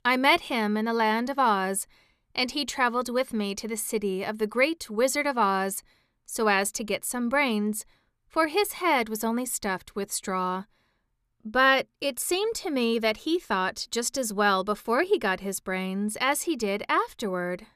I met him in the Land of Oz, and he traveled with me to the city of the Great Wizard of Oz, so as to get some brains for his head was only stuffed with straw but it seemed to me that he thought just as well before he got his brains as he did afterward